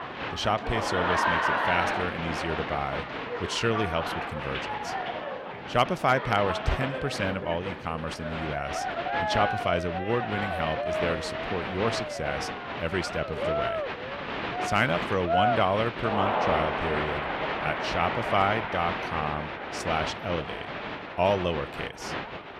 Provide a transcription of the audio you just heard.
The shop pay service makes it faster and easier to buy, which surely helps with conversions. Shopify powers 10% of all e-commerce in the US, and Shopify's award-winning help is there to support your success every step of the way. Sign up for a $1 per month trial period at shopify.com/elevate, all lowercase.